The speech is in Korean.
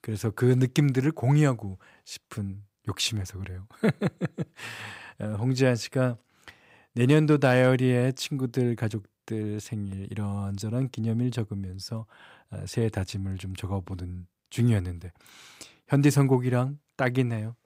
그래서 그 느낌들을 공유하고 싶은. 욕심해서 그래요. 홍지아 씨가 내년도 다이어리에 친구들, 가족들 생일, 이런저런 기념일 적으면서 새해 다짐을 좀 적어보는 중이었는데, 현대선곡이랑 딱이네요.